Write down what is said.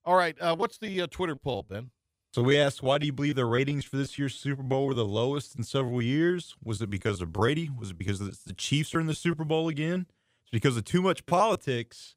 All right. Uh, what's the uh, Twitter poll, Ben? So we asked, why do you believe the ratings for this year's Super Bowl were the lowest in several years? Was it because of Brady? Was it because the Chiefs are in the Super Bowl again? it's because of too much politics?